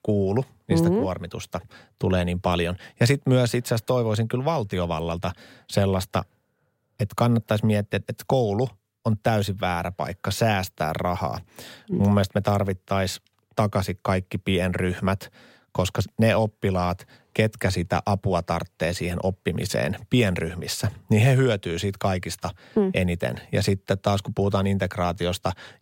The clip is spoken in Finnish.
kuulu niistä mm-hmm. kuormitusta tulee niin paljon. Ja sitten myös itse asiassa toivoisin kyllä valtiovallalta sellaista, että kannattaisi miettiä, että koulu on täysin väärä paikka säästää rahaa. Mm-hmm. Mun mielestä me tarvittaisiin takaisin kaikki pienryhmät koska ne oppilaat, ketkä sitä apua tarvitsee siihen oppimiseen pienryhmissä, niin he hyötyy siitä kaikista mm. eniten. Ja sitten taas kun puhutaan integraatiosta,